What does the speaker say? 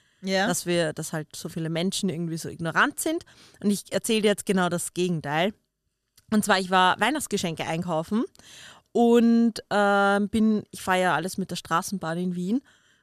Ja. dass wir, dass halt so viele Menschen irgendwie so ignorant sind und ich erzähle jetzt genau das Gegenteil und zwar ich war Weihnachtsgeschenke einkaufen und äh, bin ich feiere ja alles mit der Straßenbahn in Wien